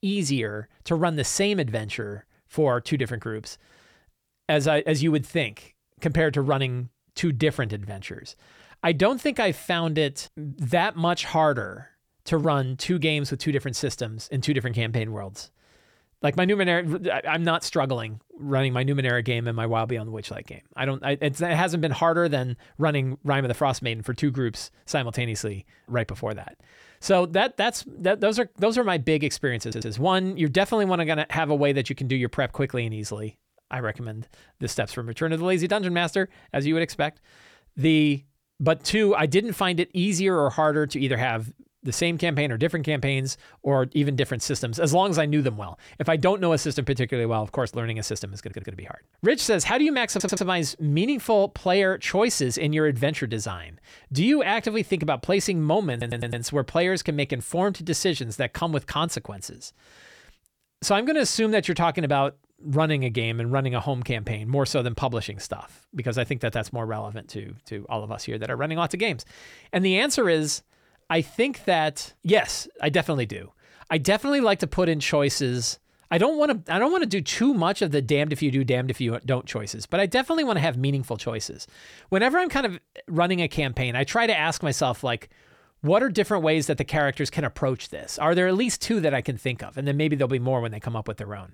easier to run the same adventure for two different groups as, I, as you would think compared to running two different adventures. I don't think I found it that much harder to run two games with two different systems in two different campaign worlds. Like my numenera, I'm not struggling running my numenera game and my Wild Beyond the Witchlight game. I don't. I, it's, it hasn't been harder than running Rime of the Frost Maiden for two groups simultaneously right before that. So that that's that, Those are those are my big experiences. One, you are definitely want to have a way that you can do your prep quickly and easily. I recommend the steps from Return of the Lazy Dungeon Master, as you would expect. The but two, I didn't find it easier or harder to either have. The same campaign or different campaigns or even different systems, as long as I knew them well. If I don't know a system particularly well, of course, learning a system is going to be hard. Rich says, How do you maximize meaningful player choices in your adventure design? Do you actively think about placing moments where players can make informed decisions that come with consequences? So I'm going to assume that you're talking about running a game and running a home campaign more so than publishing stuff, because I think that that's more relevant to, to all of us here that are running lots of games. And the answer is, I think that, yes, I definitely do. I definitely like to put in choices. I don't want to I don't want to do too much of the damned if you do, damned if you don't choices. but I definitely want to have meaningful choices. Whenever I'm kind of running a campaign, I try to ask myself like, what are different ways that the characters can approach this? Are there at least two that I can think of? And then maybe there'll be more when they come up with their own.